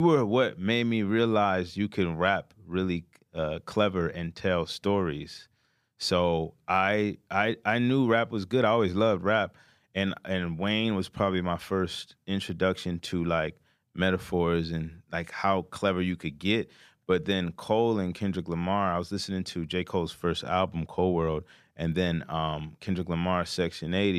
were what made me realize you can rap really uh, clever and tell stories so I, I i knew rap was good i always loved rap and, and Wayne was probably my first introduction to like metaphors and like how clever you could get. But then Cole and Kendrick Lamar, I was listening to J. Cole's first album, Cole World, and then um, Kendrick Lamar's Section